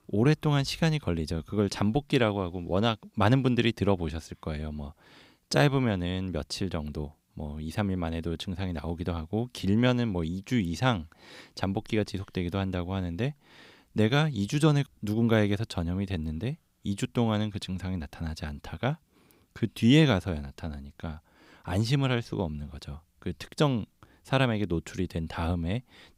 오랫동안 시간이 걸리죠. 그걸 잠복기라고 하고 워낙 많은 분들이 들어보셨을 거예요. 뭐 짧으면 은며칠 정도, 뭐 2, 3일 만에도 증상이 나오기도 하고 길면은 뭐 2주 이상 잠복기가 지속되기도 한다고 하는데 내가 2주 전에 누군가에게서 전염이 됐는데 2주 동안은 그 증상이 나타나지 않다가 그 뒤에 가서야 나타나니까 안심을 할 수가 없는 거죠. 그 특정 사람에게 노출이 된 다음에